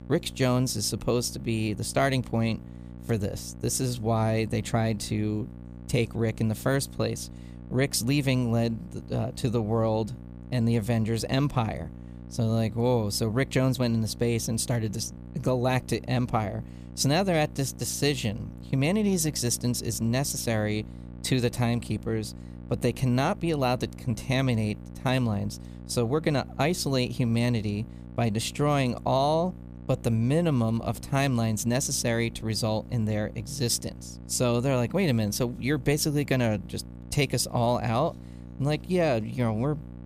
Rick Jones is supposed to be the starting point for this. This is why they tried to take Rick in the first place. Rick's leaving led uh, to the world and the Avengers Empire. So they're like, whoa. So Rick Jones went into space and started this galactic empire. So now they're at this decision. Humanity's existence is necessary to the Timekeepers but they cannot be allowed to contaminate the timelines so we're going to isolate humanity by destroying all but the minimum of timelines necessary to result in their existence so they're like wait a minute so you're basically going to just take us all out I'm like yeah you know we're